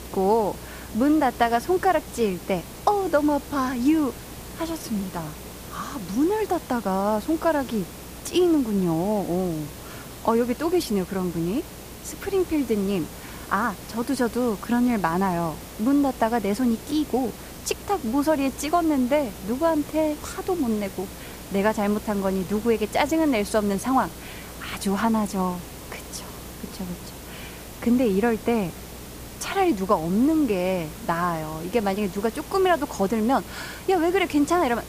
문 닫다가 손가락 찌일 때 어, 너무 아파, 유. 하셨습니다. 아, 문을 닫다가 손가락이 찌이는군요. 어, 아, 여기 또 계시네요, 그런 분이. 스프링필드님. 아, 저도 저도 그런 일 많아요. 문 닫다가 내 손이 끼고, 찍탁 모서리에 찍었는데, 누구한테 화도 못 내고, 내가 잘못한 거니 누구에게 짜증은 낼수 없는 상황. 아주 화나죠. 그죠그죠그죠 근데 이럴 때, 차라리 누가 없는 게 나아요 이게 만약에 누가 조금이라도 거들면 야왜 그래 괜찮아 이러면